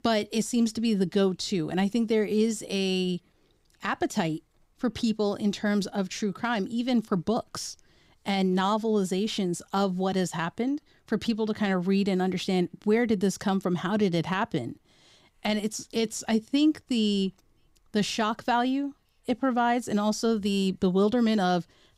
but it seems to be the go to and i think there is a appetite for people in terms of true crime even for books and novelizations of what has happened for people to kind of read and understand where did this come from how did it happen and it's it's i think the the shock value it provides and also the bewilderment of